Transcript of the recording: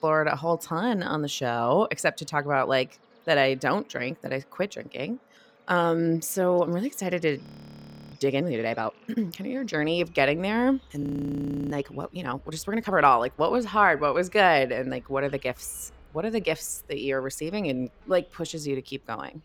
a whole ton on the show, except to talk about, like, that I don't drink, that I quit drinking. Um, So I'm really excited to dig in with you today about. kind of your journey of getting there and like what, you know, we're just, we're going to cover it all. Like what was hard? What was good? And like what are the gifts? What are the gifts that you're receiving and like pushes you to keep going?